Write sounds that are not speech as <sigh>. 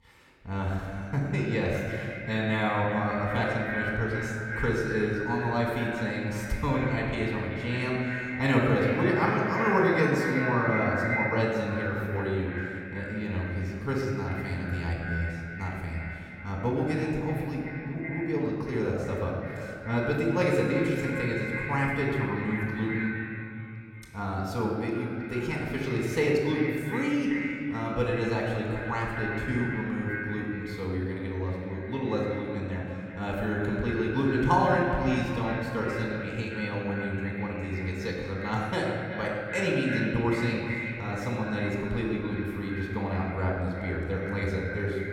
Uh, <laughs> <laughs> yes. And now our, our facts and information person, Chris, is on the live feed saying stone and IPAs are my jam. I know, Chris. We're, I'm going gonna, I'm gonna to work on getting some more uh, some more reds in here for you, uh, you know, because Chris is not a fan of the IPAs. Not a fan. Uh, but we'll get into hopefully we'll, we'll be able to clear that stuff up. Uh, but the, like I said, the interesting thing is it's crafted to remove gluten. Uh, so, it, you, they can't officially say it's gluten free, uh, but it is actually crafted to remove gluten. So, you're going to get a less glu- little less gluten in there. Uh, if you're completely gluten intolerant, please don't start sending me hate mail when you drink one of these and get sick because I'm not <laughs> by any means endorsing uh, someone that is completely gluten free just going out and grabbing this beer. They're, like I said, there's